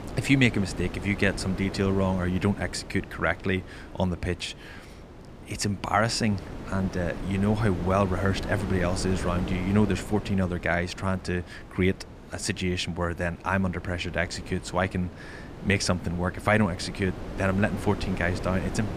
if you make a mistake if you get some detail wrong or you don't execute correctly on the pitch it's embarrassing and uh, you know how well rehearsed everybody else is around you you know there's 14 other guys trying to create a situation where then i'm under pressure to execute so i can make something work if i don't execute then I'm letting 14 guys down it's